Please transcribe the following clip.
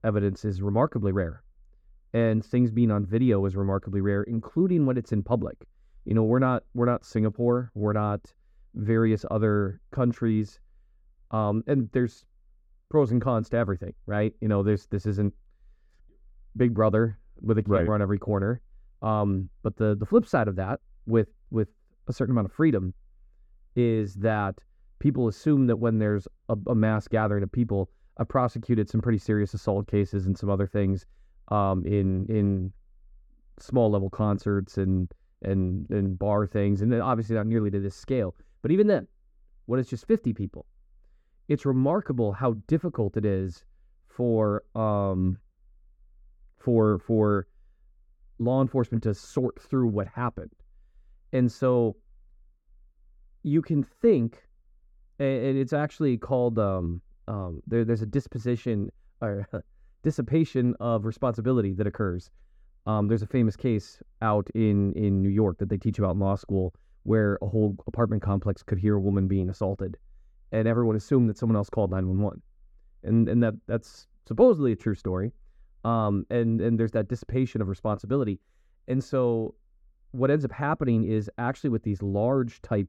evidence is remarkably rare, and things being on video is remarkably rare, including when it's in public. You know, we're not we're not Singapore, we're not various other countries. Um, and there's pros and cons to everything, right? You know, there's this isn't Big Brother with a camera right. on every corner, um, but the the flip side of that with with a certain amount of freedom is that people assume that when there's a, a mass gathering of people, I've prosecuted some pretty serious assault cases and some other things um, in in small level concerts and and and bar things, and then obviously not nearly to this scale. But even then, when it's just 50 people, it's remarkable how difficult it is for um, for for law enforcement to sort through what happened. And so, you can think, and it's actually called. Um, um, there, there's a disposition, or dissipation of responsibility that occurs. Um, there's a famous case out in in New York that they teach about in law school, where a whole apartment complex could hear a woman being assaulted, and everyone assumed that someone else called nine one one, and and that that's supposedly a true story. Um, and and there's that dissipation of responsibility, and so. What ends up happening is actually with these large